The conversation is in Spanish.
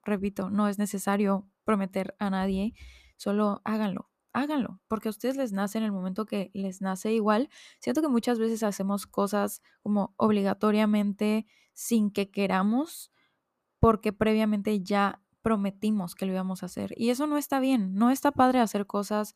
repito, no es necesario prometer a nadie, solo háganlo, háganlo, porque a ustedes les nace en el momento que les nace igual. Siento que muchas veces hacemos cosas como obligatoriamente sin que queramos porque previamente ya prometimos que lo íbamos a hacer. Y eso no está bien, no está padre hacer cosas